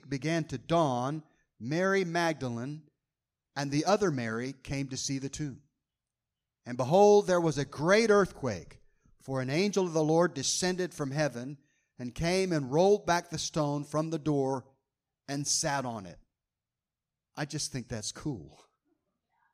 began to dawn, Mary Magdalene and the other Mary came to see the tomb. And behold, there was a great earthquake, for an angel of the Lord descended from heaven and came and rolled back the stone from the door and sat on it. I just think that's cool.